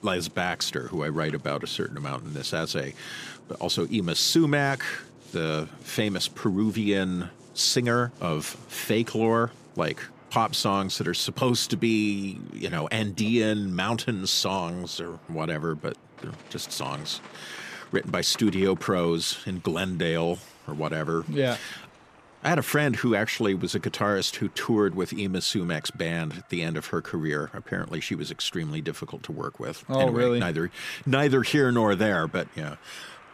Les Baxter, who I write about a certain amount in this essay, but also Ema Sumac, the famous Peruvian singer of fake lore, like pop songs that are supposed to be, you know, Andean mountain songs or whatever, but. They're just songs written by studio pros in Glendale or whatever. Yeah. I had a friend who actually was a guitarist who toured with Ema Sumac's band at the end of her career. Apparently, she was extremely difficult to work with. Oh, anyway, really? Neither, neither here nor there. But yeah. You know.